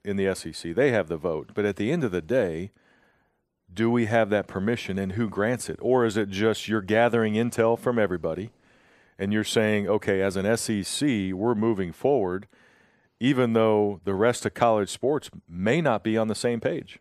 in the SEC. They have the vote. But at the end of the day, do we have that permission and who grants it? Or is it just you're gathering intel from everybody and you're saying, okay, as an SEC, we're moving forward, even though the rest of college sports may not be on the same page?